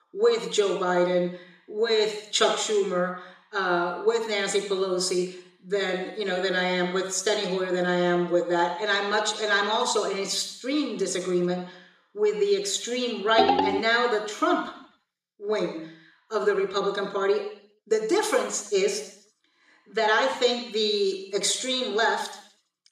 with Joe Biden, with Chuck Schumer, uh, with Nancy Pelosi, than you know than I am with Steny Hoyer. Than I am with that, and I'm much and I'm also in extreme disagreement with the extreme right and now the Trump wing of the Republican Party. The difference is that I think the extreme left